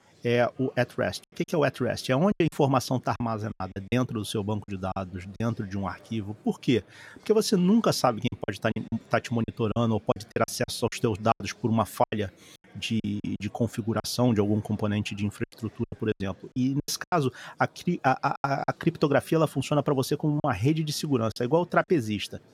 é o at rest. O que é o at rest? É onde a informação está armazenada, dentro do seu banco de dados, dentro de um arquivo. Por quê? Porque você nunca sabe quem pode estar tá, tá te monitorando ou pode ter acesso aos seus dados por uma falha de, de configuração de algum componente de infraestrutura, por exemplo. E nesse caso, a, cri, a, a, a criptografia ela funciona para você como uma rede de segurança, igual o trapezista.